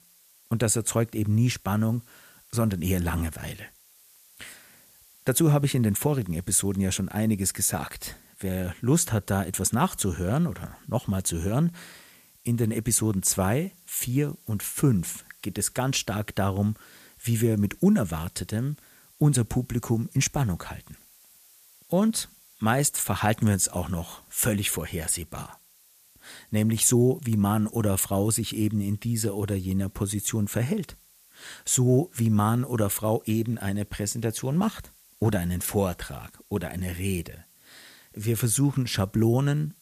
Und das erzeugt eben nie Spannung, sondern eher Langeweile. Dazu habe ich in den vorigen Episoden ja schon einiges gesagt. Wer Lust hat da etwas nachzuhören oder nochmal zu hören, in den Episoden 2, 4 und 5 geht es ganz stark darum, wie wir mit Unerwartetem, unser Publikum in Spannung halten. Und meist verhalten wir uns auch noch völlig vorhersehbar. Nämlich so wie Mann oder Frau sich eben in dieser oder jener Position verhält. So wie Mann oder Frau eben eine Präsentation macht. Oder einen Vortrag. Oder eine Rede. Wir versuchen Schablonen